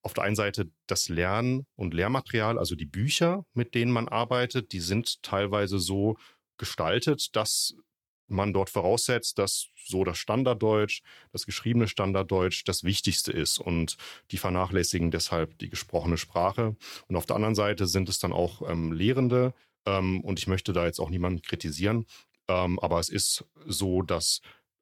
Auf der einen Seite das Lernen und Lehrmaterial, also die Bücher, mit denen man arbeitet, die sind teilweise so gestaltet, dass man dort voraussetzt, dass so, das Standarddeutsch, das geschriebene Standarddeutsch, das Wichtigste ist. Und die vernachlässigen deshalb die gesprochene Sprache. Und auf der anderen Seite sind es dann auch ähm, Lehrende. Ähm, und ich möchte da jetzt auch niemanden kritisieren. Ähm, aber es ist so, dass